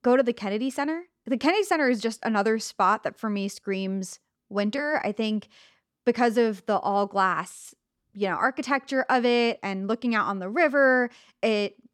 go to the kennedy center the kennedy center is just another spot that for me screams winter i think because of the all glass you know architecture of it and looking out on the river it